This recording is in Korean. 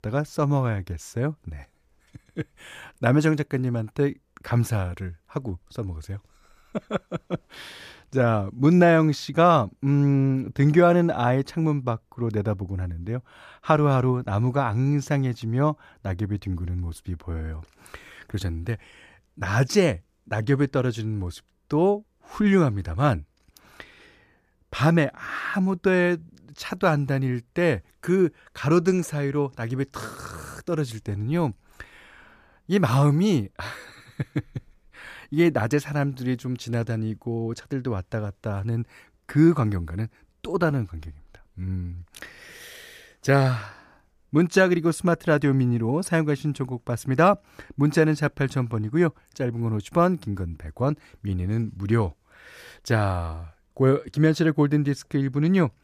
써먹어야겠어요. 네. 남의 정작가님한테 감사를 하고 써먹으세요. 자, 문나영씨가 음, 등교하는 아이 창문 밖으로 내다보곤 하는데요. 하루하루 나무가 앙상해지며 낙엽이 뒹그는 모습이 보여요. 그러셨는데, 낮에 낙엽이 떨어지는 모습도 훌륭합니다만, 밤에 아무도 차도 안 다닐 때, 그 가로등 사이로 낙엽이 탁 떨어질 때는요, 이 마음이, 이게 낮에 사람들이 좀 지나다니고 차들도 왔다 갔다 하는 그 광경과는 또 다른 광경입니다. 음, 자, 문자 그리고 스마트 라디오 미니로 사용하신 종국 봤습니다. 문자는 48,000번이고요, 짧은 건5 0원긴건1 0 0원 미니는 무료. 자, 김현철의 골든디스크 1부는요.